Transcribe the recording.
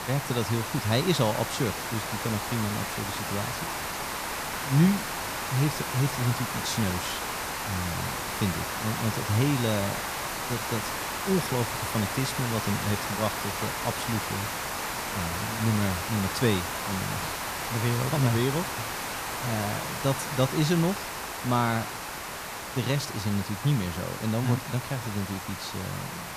werkte dat heel goed. Hij is al absurd, dus die kan ook prima in een absurde situatie. Nu heeft, heeft het natuurlijk iets sneus. Uh, vind ik. Want, want dat hele. dat, dat ongelofelijke fanatisme. wat hem heeft gebracht tot de absolute. Nou, nummer. nummer twee van. Uh, van de wereld. Van ja. de wereld. Uh, dat, dat is er nog. Maar de rest is er natuurlijk niet meer zo. En dan, wordt, ah. dan krijgt het natuurlijk iets. Uh, een